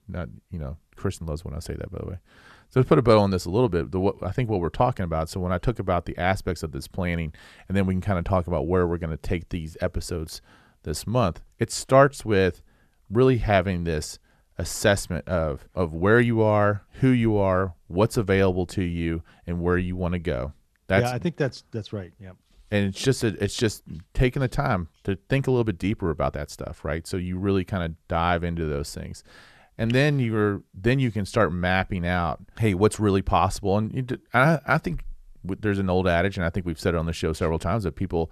not you know, Kristen loves when I say that by the way. So to put a bow on this a little bit, the what I think what we're talking about, so when I took about the aspects of this planning and then we can kind of talk about where we're gonna take these episodes this month, it starts with really having this Assessment of of where you are, who you are, what's available to you, and where you want to go. That's, yeah, I think that's that's right. Yeah, and it's just a, it's just taking the time to think a little bit deeper about that stuff, right? So you really kind of dive into those things, and then you're then you can start mapping out, hey, what's really possible. And I I think there's an old adage, and I think we've said it on the show several times, that people